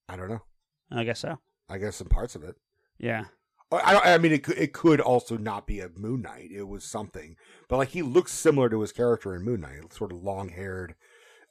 I don't know. I guess so. I guess some parts of it. Yeah. I I, don't, I mean, it could it could also not be a Moon Knight. It was something, but like he looks similar to his character in Moon Knight, sort of long haired,